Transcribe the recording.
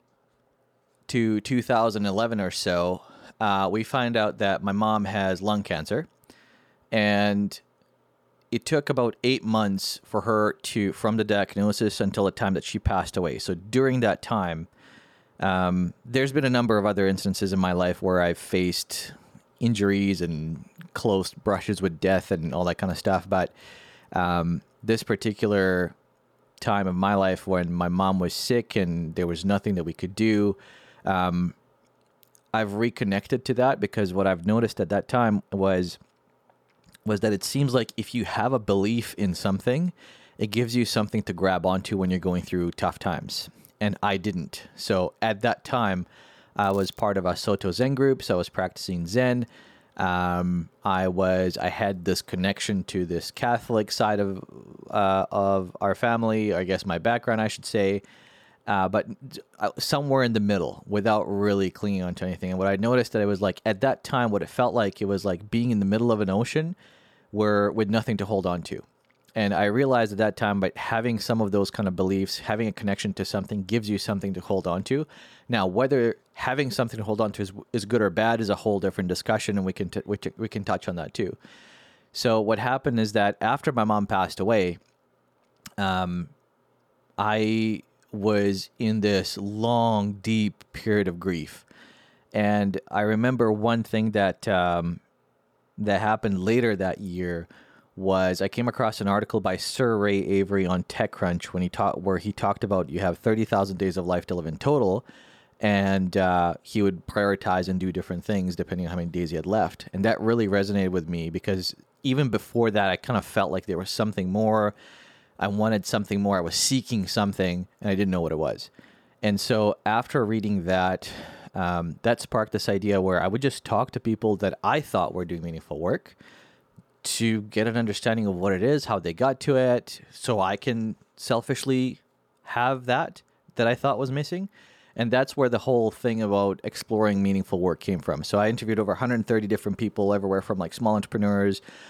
to 2011 or so, uh, we find out that my mom has lung cancer. And it took about eight months for her to from the diagnosis until the time that she passed away so during that time um, there's been a number of other instances in my life where i've faced injuries and close brushes with death and all that kind of stuff but um, this particular time of my life when my mom was sick and there was nothing that we could do um, i've reconnected to that because what i've noticed at that time was was that it seems like if you have a belief in something, it gives you something to grab onto when you're going through tough times. And I didn't. So at that time, I was part of a Soto Zen group. So I was practicing Zen. Um, I was I had this connection to this Catholic side of, uh, of our family. I guess my background, I should say. Uh, but somewhere in the middle, without really clinging onto anything, And what I noticed that it was like at that time, what it felt like, it was like being in the middle of an ocean, where with nothing to hold on to, and I realized at that time, but having some of those kind of beliefs, having a connection to something, gives you something to hold on to. Now, whether having something to hold on to is is good or bad is a whole different discussion, and we can t- we, t- we can touch on that too. So what happened is that after my mom passed away, um, I. Was in this long, deep period of grief, and I remember one thing that um, that happened later that year was I came across an article by Sir Ray Avery on TechCrunch when he taught, where he talked about you have thirty thousand days of life to live in total, and uh, he would prioritize and do different things depending on how many days he had left, and that really resonated with me because even before that, I kind of felt like there was something more. I wanted something more. I was seeking something and I didn't know what it was. And so, after reading that, um, that sparked this idea where I would just talk to people that I thought were doing meaningful work to get an understanding of what it is, how they got to it, so I can selfishly have that that I thought was missing. And that's where the whole thing about exploring meaningful work came from. So, I interviewed over 130 different people everywhere from like small entrepreneurs.